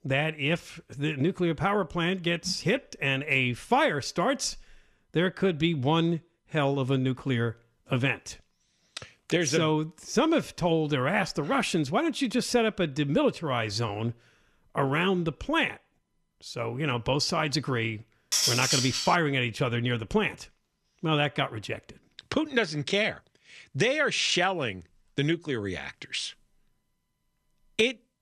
that if the nuclear power plant gets hit and a fire starts, there could be one hell of a nuclear event. There's so a- some have told or asked the Russians, why don't you just set up a demilitarized zone around the plant? So, you know, both sides agree. We're not going to be firing at each other near the plant. Well, that got rejected. Putin doesn't care. They are shelling the nuclear reactors. It